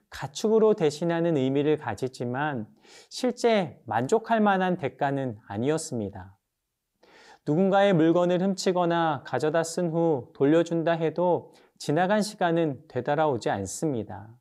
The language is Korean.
가축으로 대신하는 의미를 가지지만 실제 만족할 만한 대가는 아니었습니다. 누군가의 물건을 훔치거나 가져다 쓴후 돌려준다 해도 지나간 시간은 되돌아오지 않습니다.